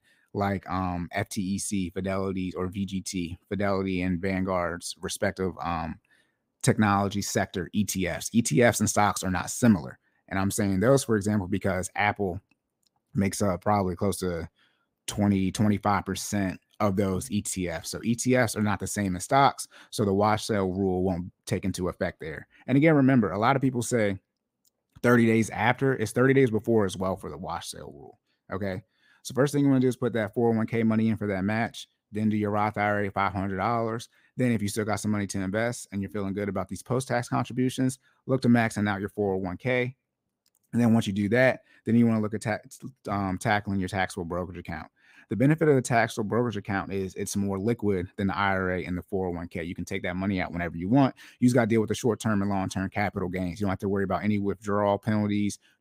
like um, ftec fidelity or vgt fidelity and vanguard's respective um, technology sector ETFs. ETFs and stocks are not similar. And I'm saying those for example because Apple makes up uh, probably close to 20 25% of those ETFs. So ETFs are not the same as stocks. So the wash sale rule won't take into effect there. And again remember, a lot of people say 30 days after, it's 30 days before as well for the wash sale rule. Okay? So first thing you want to do is put that 401k money in for that match, then do your Roth IRA $500 then, if you still got some money to invest and you're feeling good about these post tax contributions, look to maxing out your 401k. And then, once you do that, then you want to look at ta- um, tackling your taxable brokerage account. The benefit of the taxable brokerage account is it's more liquid than the IRA and the 401k. You can take that money out whenever you want. You just got to deal with the short term and long term capital gains. You don't have to worry about any withdrawal penalties,